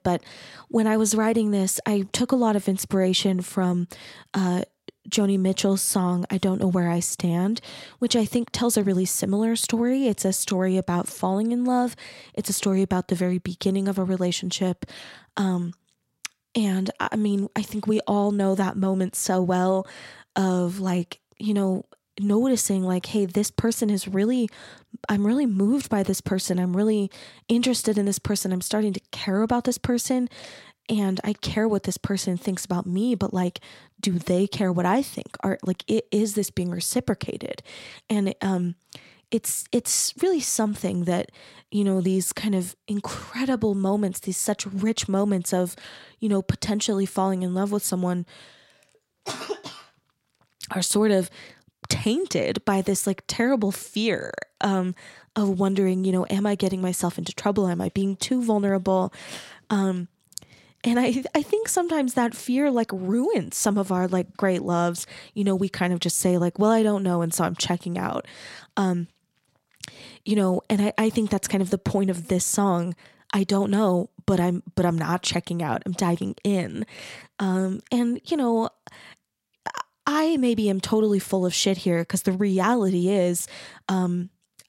but when i was writing this i took a lot of inspiration from uh, joni mitchell's song i don't know where i stand which i think tells a really similar story it's a story about falling in love it's a story about the very beginning of a relationship um, and i mean i think we all know that moment so well of like you know noticing like hey this person is really i'm really moved by this person i'm really interested in this person i'm starting to care about this person and i care what this person thinks about me but like do they care what i think are like it, is this being reciprocated and um it's it's really something that you know these kind of incredible moments these such rich moments of you know potentially falling in love with someone are sort of Tainted by this like terrible fear um, of wondering, you know, am I getting myself into trouble? Am I being too vulnerable? Um, and I, I think sometimes that fear like ruins some of our like great loves. You know, we kind of just say like, well, I don't know, and so I'm checking out. Um, you know, and I, I think that's kind of the point of this song. I don't know, but I'm, but I'm not checking out. I'm diving in, um, and you know. I maybe am totally full of shit here, because the reality is, um,